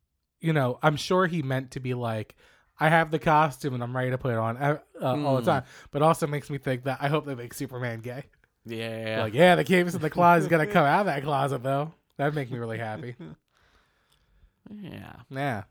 you know I'm sure he meant to be like, "I have the costume and I'm ready to put it on uh, mm. all the time," but also makes me think that I hope they make Superman gay. Yeah, like yeah, the cavus in the closet is gonna come out of that closet though. That'd make me really happy. Yeah, yeah.